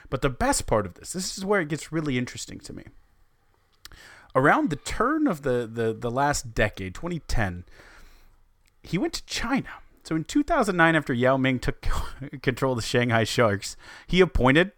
But the best part of this, this is where it gets really interesting to me, Around the turn of the the, the last decade, twenty ten, he went to China. So in two thousand nine, after Yao Ming took control of the Shanghai Sharks, he appointed